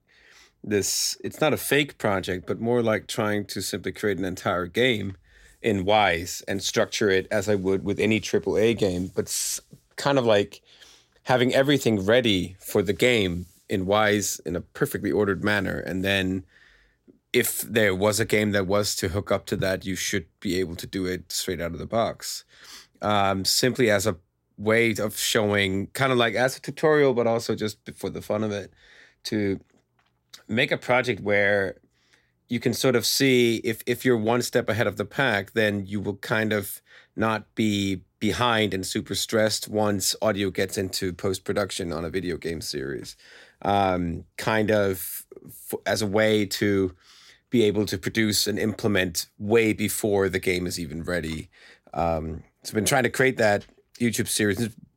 this it's not a fake project but more like trying to simply create an entire game in wise and structure it as i would with any triple a game but kind of like having everything ready for the game in wise in a perfectly ordered manner and then if there was a game that was to hook up to that, you should be able to do it straight out of the box. Um, simply as a way of showing kind of like as a tutorial, but also just for the fun of it, to make a project where you can sort of see if if you're one step ahead of the pack, then you will kind of not be behind and super stressed once audio gets into post-production on a video game series. Um, kind of f- as a way to, be able to produce and implement way before the game is even ready. Um, so it's been trying to create that YouTube series. It's